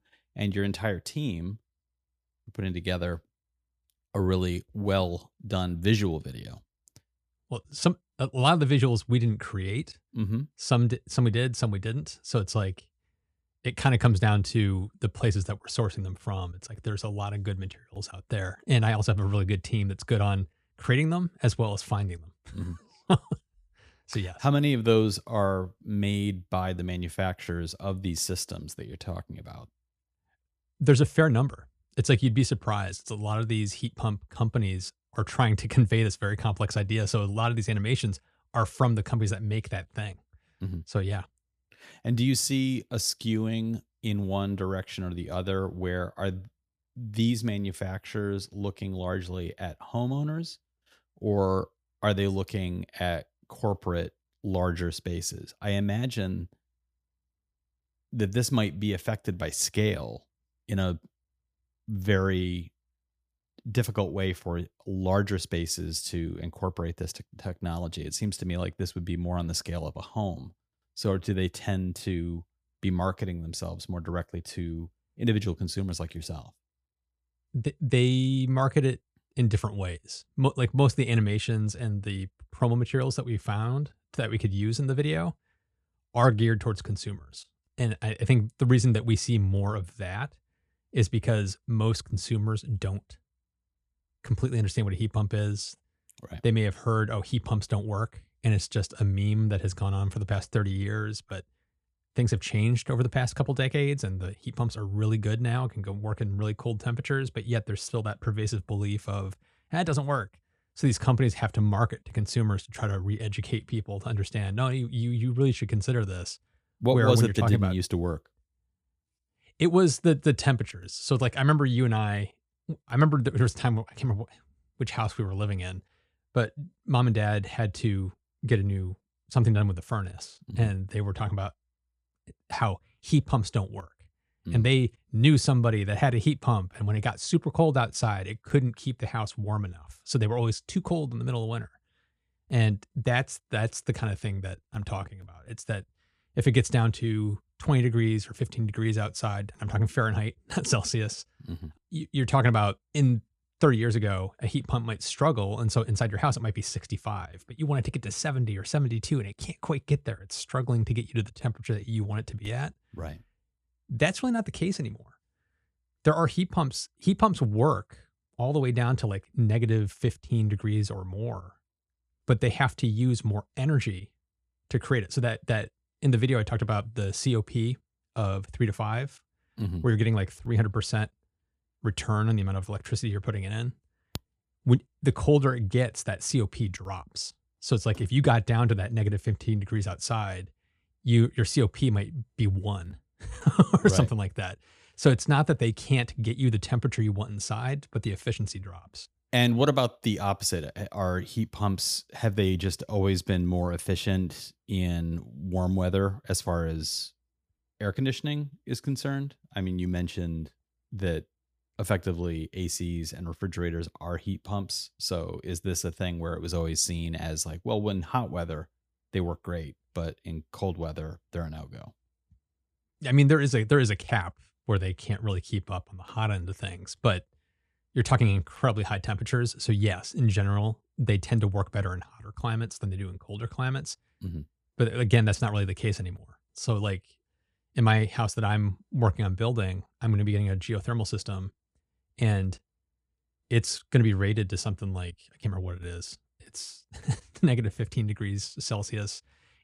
and your entire team for putting together a really well done visual video. Well, some a lot of the visuals we didn't create. Mm-hmm. Some di- some we did, some we didn't. So it's like. It kind of comes down to the places that we're sourcing them from. It's like there's a lot of good materials out there. And I also have a really good team that's good on creating them as well as finding them. Mm-hmm. so, yeah. How many of those are made by the manufacturers of these systems that you're talking about? There's a fair number. It's like you'd be surprised. It's a lot of these heat pump companies are trying to convey this very complex idea. So, a lot of these animations are from the companies that make that thing. Mm-hmm. So, yeah. And do you see a skewing in one direction or the other? Where are these manufacturers looking largely at homeowners or are they looking at corporate larger spaces? I imagine that this might be affected by scale in a very difficult way for larger spaces to incorporate this t- technology. It seems to me like this would be more on the scale of a home. So, or do they tend to be marketing themselves more directly to individual consumers like yourself? They, they market it in different ways. Mo- like most of the animations and the promo materials that we found that we could use in the video are geared towards consumers. And I, I think the reason that we see more of that is because most consumers don't completely understand what a heat pump is. Right. They may have heard, oh, heat pumps don't work. And it's just a meme that has gone on for the past thirty years. But things have changed over the past couple decades, and the heat pumps are really good now. It can go work in really cold temperatures. But yet there's still that pervasive belief of eh, it doesn't work. So these companies have to market to consumers to try to re-educate people to understand. No, you you you really should consider this. What Where was it you're that talking didn't about, used to work? It was the the temperatures. So like I remember you and I. I remember there was a time when I can't remember which house we were living in, but mom and dad had to get a new something done with the furnace mm-hmm. and they were talking about how heat pumps don't work mm-hmm. and they knew somebody that had a heat pump and when it got super cold outside it couldn't keep the house warm enough so they were always too cold in the middle of winter and that's that's the kind of thing that I'm talking about it's that if it gets down to 20 degrees or 15 degrees outside and I'm talking Fahrenheit not Celsius mm-hmm. you, you're talking about in 30 years ago a heat pump might struggle and so inside your house it might be 65 but you want it to take it to 70 or 72 and it can't quite get there it's struggling to get you to the temperature that you want it to be at right that's really not the case anymore there are heat pumps heat pumps work all the way down to like negative 15 degrees or more but they have to use more energy to create it so that that in the video I talked about the COP of 3 to 5 mm-hmm. where you're getting like 300% return on the amount of electricity you're putting it in, when the colder it gets, that COP drops. So it's like if you got down to that negative 15 degrees outside, you your COP might be one or right. something like that. So it's not that they can't get you the temperature you want inside, but the efficiency drops. And what about the opposite? Are heat pumps, have they just always been more efficient in warm weather as far as air conditioning is concerned? I mean, you mentioned that effectively ACs and refrigerators are heat pumps. So is this a thing where it was always seen as like, well, when hot weather, they work great, but in cold weather, they're an outgo. I mean, there is a there is a cap where they can't really keep up on the hot end of things, but you're talking incredibly high temperatures. So yes, in general, they tend to work better in hotter climates than they do in colder climates. Mm-hmm. But again, that's not really the case anymore. So like in my house that I'm working on building, I'm gonna be getting a geothermal system and it's going to be rated to something like i can't remember what it is it's -15 degrees celsius